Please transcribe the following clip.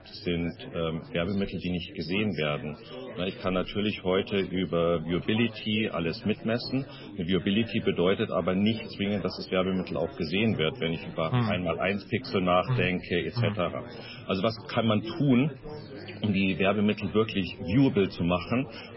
sind ähm, Werbemittel, die nicht gesehen werden. Na, ich kann natürlich heute über Viewability alles mitmessen. Eine Viewability bedeutet aber nicht zwingend, dass das Werbemittel auch gesehen wird, wenn ich über einmal eins Pixel nachdenke, etc. Also was kann man tun? um die Werbemittel wirklich viewable zu machen